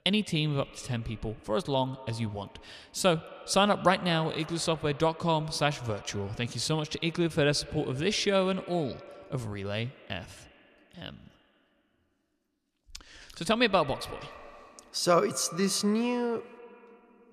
any team of up to 10 people for as long as you want. So. Sign up right now at igloosoftware.com/slash virtual. Thank you so much to igloo for their support of this show and all of Relay FM. So, tell me about Box Boxboy. So, it's this new